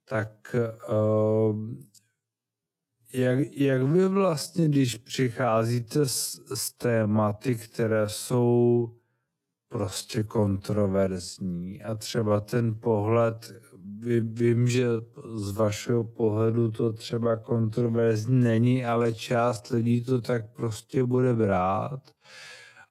Tak uh, jak, jak vy vlastně, když přicházíte z tématy, které jsou prostě kontroverzní. A třeba ten pohled, vím, že z vašeho pohledu to třeba kontroverzní není, ale část lidí to tak prostě bude brát,